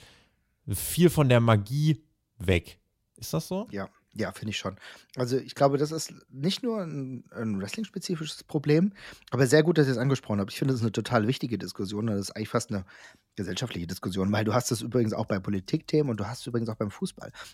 viel von der Magie weg. Ist das so? Ja, ja finde ich schon. Also ich glaube, das ist nicht nur ein, ein wrestling-spezifisches Problem, aber sehr gut, dass ihr es das angesprochen habt. Ich finde, das ist eine total wichtige Diskussion, das ist eigentlich fast eine gesellschaftliche Diskussion, weil du hast das übrigens auch bei Politikthemen und du hast es übrigens auch beim Fußball.